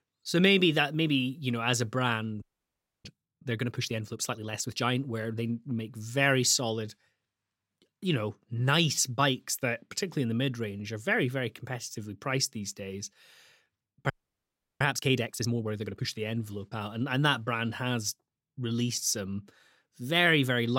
so maybe that, maybe, you know, as a brand, they're going to push the envelope slightly less with giant where they make very solid, you know, nice bikes that, particularly in the mid range, are very, very competitively priced these days. perhaps kdex is more where they're going to push the envelope out, and and that brand has released some very very